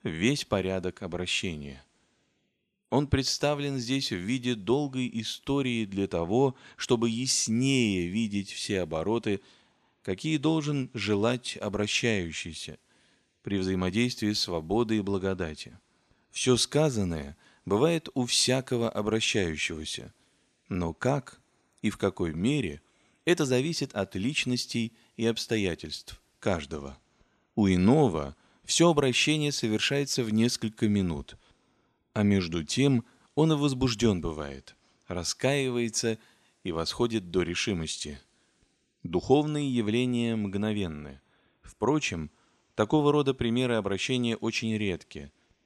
весь порядок обращения. Он представлен здесь в виде долгой истории для того, чтобы яснее видеть все обороты, какие должен желать обращающийся при взаимодействии свободы и благодати. Все сказанное бывает у всякого обращающегося, но как и в какой мере это зависит от личностей и обстоятельств каждого. У иного все обращение совершается в несколько минут. А между тем он и возбужден бывает, раскаивается и восходит до решимости. Духовные явления мгновенны. Впрочем, такого рода примеры обращения очень редки.